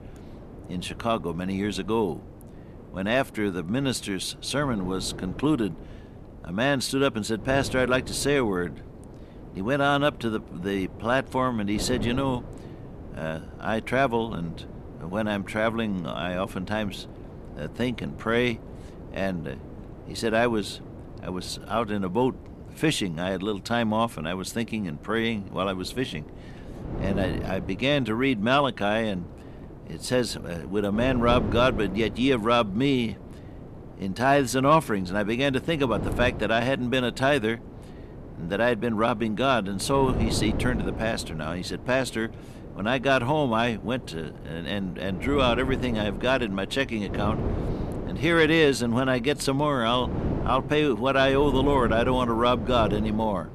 in chicago many years ago. When after the minister's sermon was concluded, a man stood up and said, "Pastor, I'd like to say a word." He went on up to the the platform and he said, "You know, uh, I travel and when I'm traveling, I oftentimes uh, think and pray." And uh, he said, "I was I was out in a boat fishing. I had a little time off, and I was thinking and praying while I was fishing, and I I began to read Malachi and." It says, "Would a man rob God? But yet ye have robbed me, in tithes and offerings." And I began to think about the fact that I hadn't been a tither, and that I had been robbing God. And so he, he turned to the pastor. Now he said, "Pastor, when I got home, I went to, and, and, and drew out everything I have got in my checking account, and here it is. And when I get some more, I'll, I'll pay what I owe the Lord. I don't want to rob God any more."